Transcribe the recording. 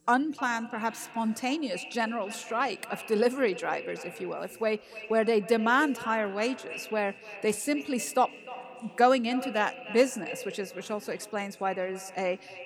unplanned, perhaps spontaneous, general strike of delivery drivers, if you will, if way, where they demand higher wages, where they simply stop going into that business which is which also explains why there is a